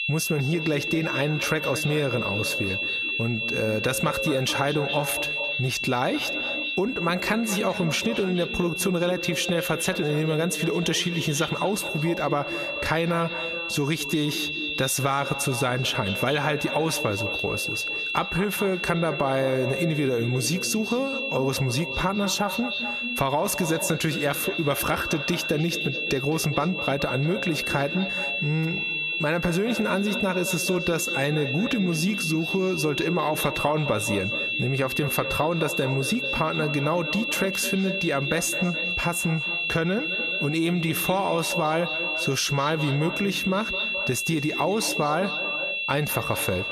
muss man hier gleich den einen Track aus mehreren auswählen. Und äh, das macht die Entscheidung oft nicht leicht. Und man kann sich auch im Schnitt und in der Produktion relativ schnell verzetteln, indem man ganz viele unterschiedliche Sachen ausprobiert, aber keiner so richtig das Wahre zu sein scheint, weil halt die Auswahl so groß ist. Abhilfe kann dabei eine individuelle Musiksuche eures Musikpartners schaffen. Vorausgesetzt natürlich, er überfrachtet dich dann nicht mit der großen Bandbreite an Möglichkeiten, hm. Meiner persönlichen Ansicht nach ist es so, dass eine gute Musiksuche sollte immer auf Vertrauen basieren. Nämlich auf dem Vertrauen, dass dein Musikpartner genau die Tracks findet, die am besten passen können und eben die Vorauswahl so schmal wie möglich macht, dass dir die Auswahl einfacher fällt.